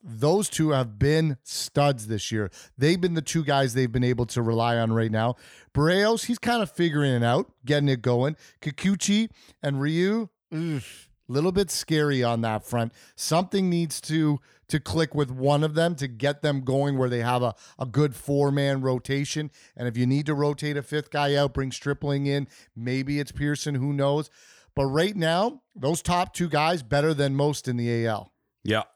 Those two have been studs this year. They've been the two guys they've been able to rely on right now. Brails, he's kind of figuring it out, getting it going. Kikuchi and Ryu, a little bit scary on that front. Something needs to, to click with one of them to get them going where they have a, a good four-man rotation. And if you need to rotate a fifth guy out, bring Stripling in, maybe it's Pearson, who knows. But right now, those top two guys, better than most in the AL. Yeah,